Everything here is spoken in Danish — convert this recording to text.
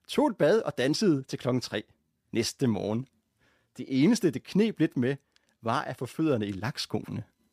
Tog et bad og dansede til klokken 3 næste morgen. Det eneste, det kneb lidt med, var at få fødderne i lakskoene.